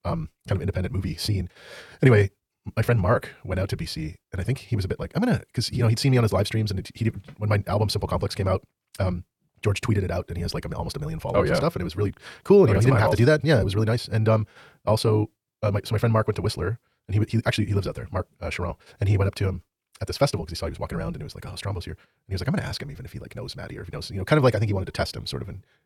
um kind of independent movie scene. Anyway, my friend Mark. Went out to BC, and I think he was a bit like I'm gonna, because you know he'd seen me on his live streams, and it, he'd when my album Simple Complex came out, um George tweeted it out, and he has like a, almost a million followers oh, yeah. and stuff, and it was really cool, and oh, you know yeah, he didn't have to do that, yeah, it was really nice, and um also uh, my so my friend Mark went to Whistler, and he was he actually he lives out there, Mark Sharon, uh, and he went up to him at this festival because he saw he was walking around and it was like oh strombo's here and he was like I'm gonna ask him even if he like knows Maddie or if he knows you know kind of like I think he wanted to test him sort of and